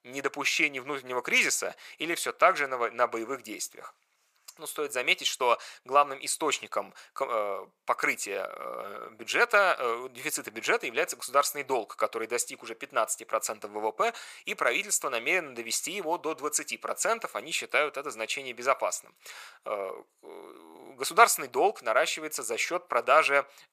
недопущении в Внутреннего кризиса или все так же на, на боевых действиях? Но стоит заметить, что главным источником покрытия бюджета, дефицита бюджета является государственный долг, который достиг уже 15% ВВП, и правительство намерено довести его до 20%. Они считают это значение безопасным. Государственный долг наращивается за счет продажи